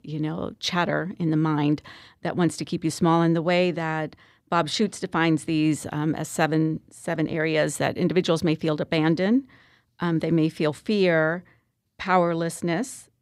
you know chatter in the mind that wants to keep you small in the way that Bob Schutz defines these um, as seven, seven areas that individuals may feel abandon. Um, they may feel fear, powerlessness,